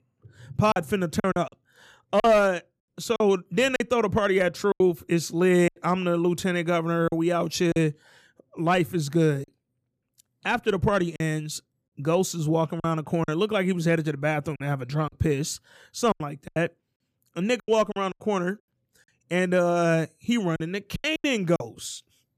pod finna turn up uh so then they throw the party at truth it's lit i'm the lieutenant governor we out you life is good after the party ends ghost is walking around the corner it Looked like he was headed to the bathroom to have a drunk piss something like that a nigga walking around the corner and uh he running the canaan ghost